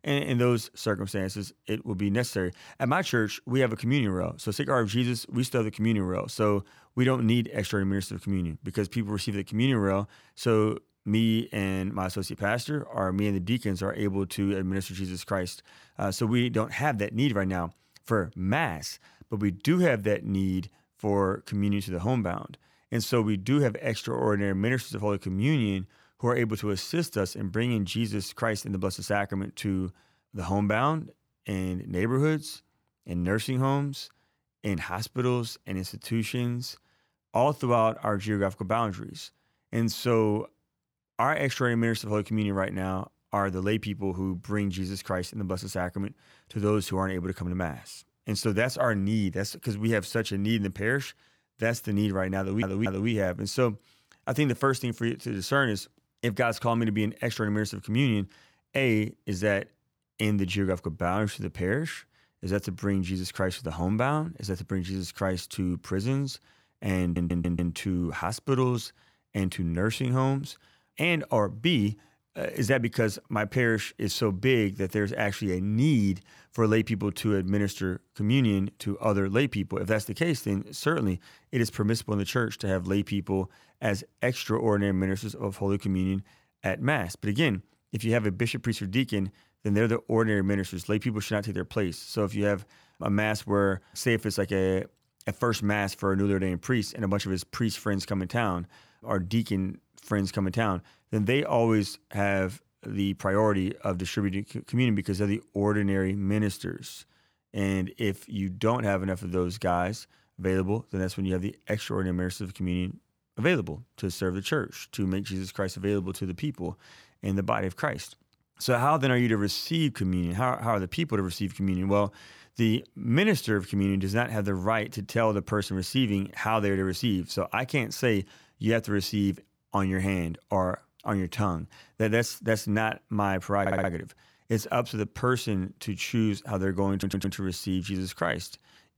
And in those circumstances, it will be necessary. At my church, we have a communion rail. So, sick of Jesus, we still have the communion rail. So we don't need extraordinary ministers of communion because people receive the communion rail. So. Me and my associate pastor, or me and the deacons, are able to administer Jesus Christ. Uh, so we don't have that need right now for mass, but we do have that need for communion to the homebound. And so we do have extraordinary ministers of Holy Communion who are able to assist us in bringing Jesus Christ in the Blessed Sacrament to the homebound and neighborhoods, and nursing homes, and hospitals and in institutions, all throughout our geographical boundaries. And so. Our extraordinary ministers of Holy Communion right now are the lay people who bring Jesus Christ in the blessed sacrament to those who aren't able to come to Mass. And so that's our need. That's because we have such a need in the parish. That's the need right now that we have. And so I think the first thing for you to discern is if God's called me to be an extraordinary minister of communion, A, is that in the geographical boundaries of the parish? Is that to bring Jesus Christ to the homebound? Is that to bring Jesus Christ to prisons and to hospitals and to nursing homes? And or B, uh, is that because my parish is so big that there's actually a need for lay people to administer communion to other lay people? If that's the case, then certainly it is permissible in the church to have lay people as extraordinary ministers of holy communion at mass. But again, if you have a bishop, priest, or deacon, then they're the ordinary ministers. Lay people should not take their place. So if you have a mass where, say, if it's like a a first mass for a newly ordained priest and a bunch of his priest friends come in town, our deacon. Friends come in town, then they always have the priority of distributing communion because they're the ordinary ministers. And if you don't have enough of those guys available, then that's when you have the extraordinary ministers of communion available to serve the church, to make Jesus Christ available to the people and the body of Christ. So, how then are you to receive communion? How, how are the people to receive communion? Well, the minister of communion does not have the right to tell the person receiving how they're to receive. So, I can't say you have to receive. On your hand or on your tongue. That, that's that's not my prerogative. It's up to the person to choose how they're going to receive Jesus Christ.